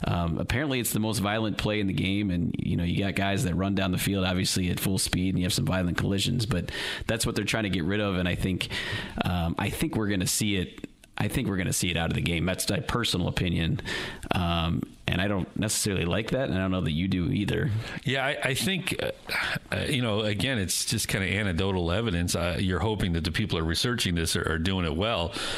um, apparently, it's the most violent play in the game, and you know, you got guys that run down the field, obviously at full speed, and you have some violent collisions. But that's what they're trying to get rid of, and I think. Um, I think we're going to see it. I think we're going to see it out of the game. That's my personal opinion. Um, And I don't necessarily like that. And I don't know that you do either. Yeah, I I think, uh, you know, again, it's just kind of anecdotal evidence. Uh, You're hoping that the people are researching this are doing it well.